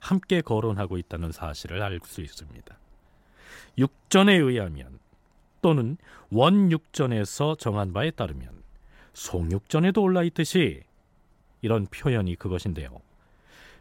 함께 거론하고 있다는 사실을 알수 있습니다. 육전에 의하면 또는 원육전에서 정한 바에 따르면 송육전에도 올라 있듯이 이런 표현이 그것인데요.